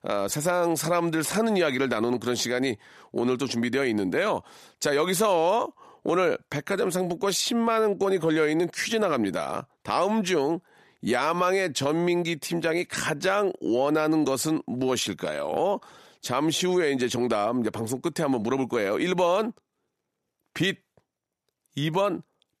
어, 세상 사람들 사는 이야기를 나누는 그런 시간이 오늘도 준비되어 있는데요. 자, 여기서 오늘 백화점 상품권 10만원권이 걸려있는 퀴즈 나갑니다. 다음 중, 야망의 전민기 팀장이 가장 원하는 것은 무엇일까요 잠시 후에 이제 정답 이제 방송 끝에 한번 물어볼 거예요 1번 빛 2번